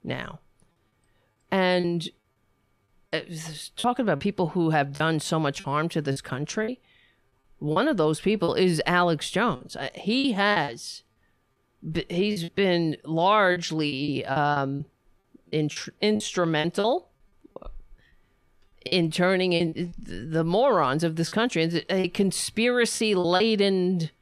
now, and talking about people who have done so much harm to this country. One of those people is Alex Jones. He has, he's been largely um, in, instrumental in turning in the morons of this country into a conspiracy-laden